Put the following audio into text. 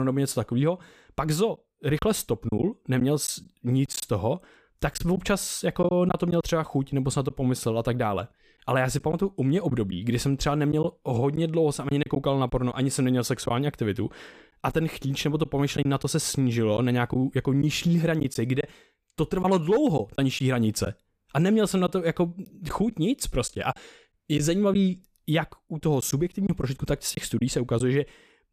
něco takového, pak zo rychle stopnul, neměl nic z toho, tak jsem občas jako na to měl třeba chuť, nebo jsem na to pomyslel a tak dále. Ale já si pamatuju u mě období, kdy jsem třeba neměl hodně dlouho, jsem ani nekoukal na porno, ani jsem neměl sexuální aktivitu a ten chtíč nebo to pomyšlení na to se snížilo na nějakou jako nižší hranici, kde to trvalo dlouho, ta nižší hranice. A neměl jsem na to jako chuť nic prostě. A je zajímavý, jak u toho subjektivního prožitku, tak z těch studií se ukazuje, že